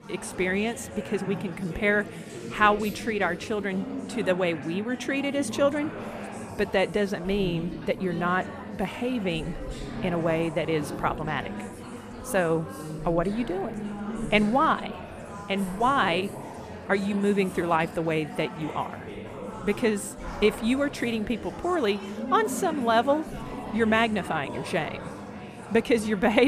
experience because we can compare how we treat our children to the way we were treated as children. But that doesn't mean that you're not behaving in a way that is problematic. So, what are you doing? And why? And why are you moving through life the way that you are? Because if you are treating people poorly, on some level, you're magnifying your shame because you're